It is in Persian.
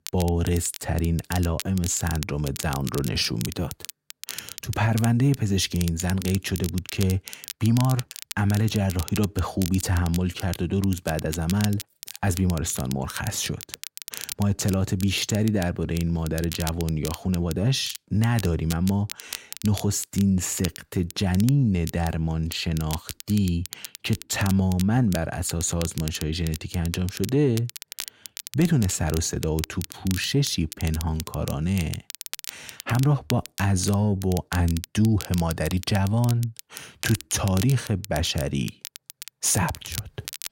بارزترین علائم سندروم داون رو نشون میداد تو پرونده پزشکی این زن قید شده بود که بیمار عمل جراحی را به خوبی تحمل کرد و دو روز بعد از عمل از بیمارستان مرخص شد ما اطلاعات بیشتری درباره این مادر جوان یا خانوادش نداریم اما نخستین سقط جنین درمان شناختی که تماماً بر اساس آزمایش های ژنتیکی انجام شده بدون سر و صدا و تو پوششی پنهانکارانه همراه با عذاب و اندوه مادری جوان تو تاریخ بشری ثبت شد